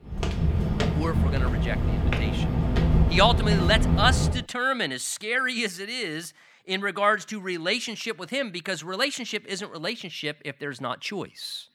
or if we're going to reject the invitation. He ultimately lets us determine as scary as it is in regards to relationship with him because relationship isn't relationship if there's not choice.